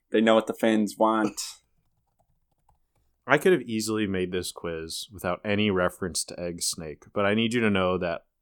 they know what the fans want i could have easily made this quiz without any reference to egg snake but i need you to know that